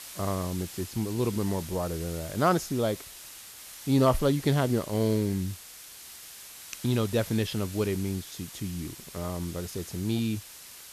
um it's it's a little bit more broader than that and honestly like you know i feel like you can have your own you know definition of what it means to, to you um like i said to me